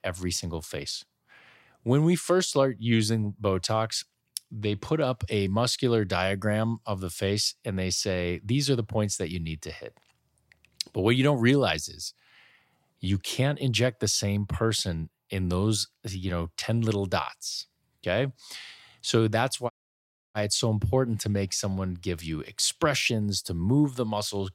every single face. When we first start using Botox, they put up a muscular diagram of the face and they say these are the points that you need to hit. But what you don't realize is you can't inject the same person in those you know 10 little dots okay so that's why it's so important to make someone give you expressions to move the muscles